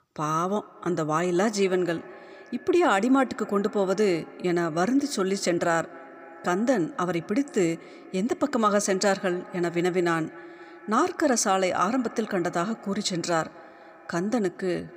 பாவம் அந்த வாயில்லா ஜீவன்கள் இப்படியா அடிமாட்டுக்கு கொண்டு போவது என வருந்து சொல்லி சென்றார் கந்தன் அவரை பிடித்து எந்த பக்கமாக சென்றார்கள் என வினவினான் நாற்கர சாலை ஆரம்பத்தில் கண்டதாக கூறி சென்றார் கந்தனுக்கு